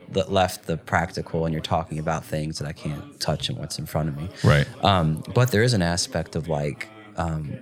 the left the practical, and you're talking about things that I can't touch and what's in front of me. Right. Um, but there is an aspect of like um,